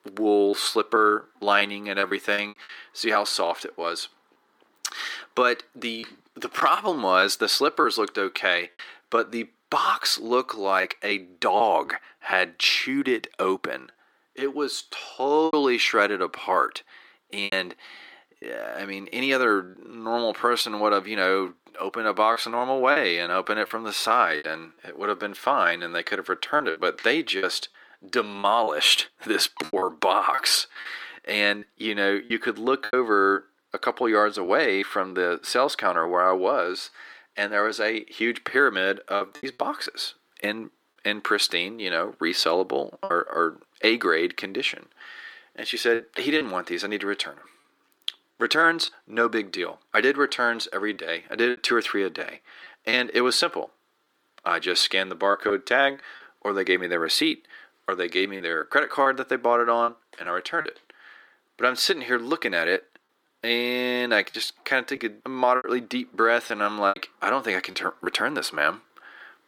wool slipper lining and everything see how soft it was but the the problem was the slippers looked okay but the box looked like a dog had chewed it open it was totally shredded apart and yeah, i mean any other normal person would have you know opened a box a normal way and open it from the side and it would have been fine and they could have returned it but they just demolished this poor box and you know you could look over a couple yards away from the sales counter where i was and there was a huge pyramid of these boxes in in pristine you know resellable or, or a-grade condition and she said he didn't want these i need to return them returns no big deal i did returns every day i did it two or three a day and it was simple i just scanned the barcode tag or they gave me the receipt or they gave me their credit card that they bought it on and I returned it. But I'm sitting here looking at it and I just kind of take a moderately deep breath and I'm like, I don't think I can t- return this, ma'am.